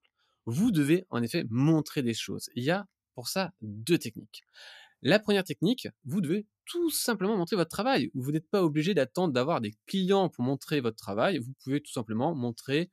Vous devez en effet montrer des choses. Il y a pour ça deux techniques. La première technique, vous devez tout simplement montrer votre travail. Vous n'êtes pas obligé d'attendre d'avoir des clients pour montrer votre travail, vous pouvez tout simplement montrer